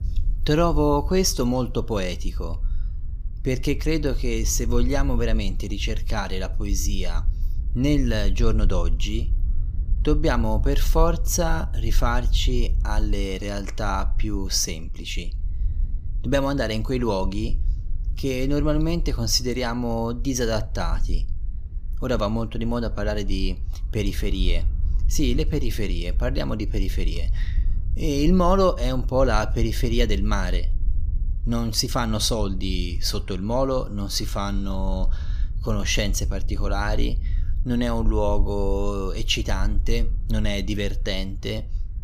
Trovo questo molto poetico, perché credo che se vogliamo veramente ricercare la poesia nel giorno d'oggi, dobbiamo per forza rifarci alle realtà più semplici. Dobbiamo andare in quei luoghi che normalmente consideriamo disadattati. Ora va molto di moda parlare di periferie. Sì, le periferie, parliamo di periferie. E il molo è un po' la periferia del mare. Non si fanno soldi sotto il molo, non si fanno conoscenze particolari, non è un luogo eccitante, non è divertente,